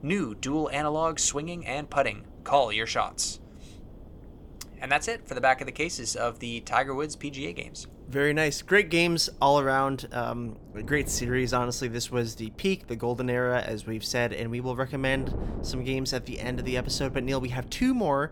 New dual analog swinging and putting. Call your shots. And that's it for the back of the cases of the Tiger Woods PGA games. Very nice, great games all around. Um, a great series, honestly. This was the peak, the golden era, as we've said, and we will recommend some games at the end of the episode. But Neil, we have two more